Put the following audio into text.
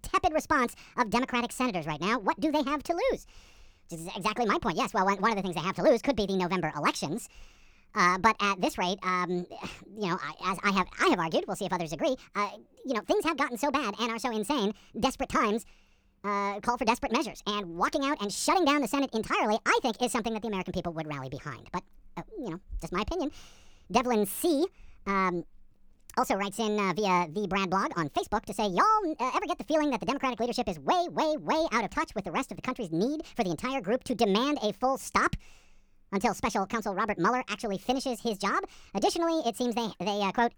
tepid response of Democratic senators right now. What do they have to lose? Which is exactly my point. Yes, well, one of the things they have to lose could be the November elections. Uh, but at this rate, um, you know, I, as I have, I have argued. We'll see if others agree. Uh, you know, things have gotten so bad and are so insane. Desperate times uh, call for desperate measures, and walking out and shutting down the Senate entirely, I think, is something that the American people would rally behind. But uh, you know, just my opinion. Devlin C. Um, also writes in uh, via the Brad blog on Facebook to say, "Y'all uh, ever get the feeling that the Democratic leadership is way, way, way out of touch with the rest of the country's need for the entire group to demand a full stop until Special Counsel Robert Mueller actually finishes his job?" Additionally, it seems they they uh, quote